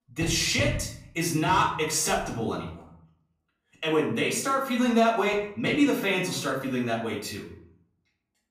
this shit is not acceptable anymore and when they start feeling that way maybe the fans will start feeling that way too